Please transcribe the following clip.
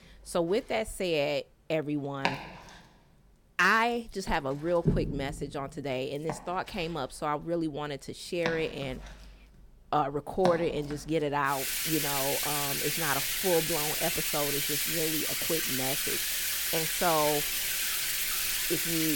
So with that said, everyone. I just have a real quick message on today, and this thought came up, so I really wanted to share it and uh, record it and just get it out. You know, um, it's not a full blown episode, it's just really a quick message. And so, if you